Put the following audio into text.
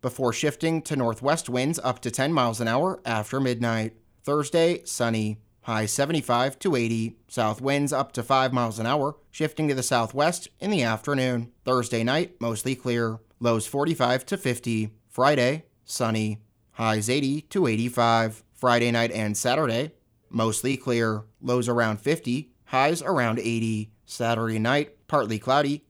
before shifting to northwest winds up to 10 miles an hour after midnight. Thursday, sunny. Highs 75 to 80. South winds up to 5 miles an hour, shifting to the southwest in the afternoon. Thursday night, mostly clear. Lows 45 to 50. Friday, sunny. Highs 80 to 85. Friday night and Saturday, mostly clear. Lows around 50. Highs around 80. Saturday night, partly cloudy.